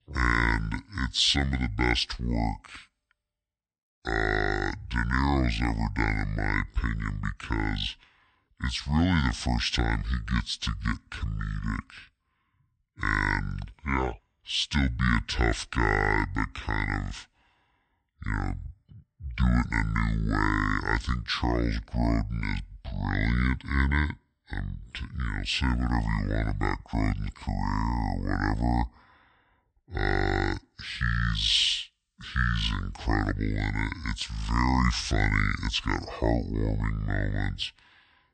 and it's some of the best work uh de niro's ever done in my opinion because it's really the first time he gets to get comedic and yeah. still be a tough guy but kind of you know do it in a new way i think charles grodin is brilliant in it um t- you know say whatever you want about grodin's career or whatever uh he's he's incredible in it it's very funny it's got heartwarming moments